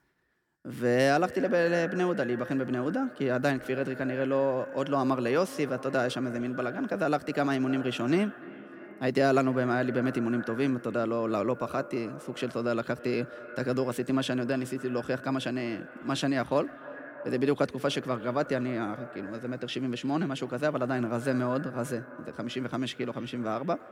והלכתי לבני יהודה, להיבחן בבני יהודה, כי עדיין, כפי רדרי, נראה לא, עוד לא אמר ליוסי, ואתה יודע, היה שם אי� הייתי לנו, היה לי באמת אימונים טובים, אתה יודע, לא, לא, לא פחדתי, סוג של תודה, לקחתי את הכדור, עשיתי מה שאני יודע, ניסיתי להוכיח כמה שאני, מה שאני יכול, וזה בדיוק התקופה שכבר קבעתי, אני כאילו איזה מטר שבעים ושמונה, משהו כזה, אבל עדיין רזה מאוד, רזה, איזה חמישים וחמש כאילו חמישים וארבע,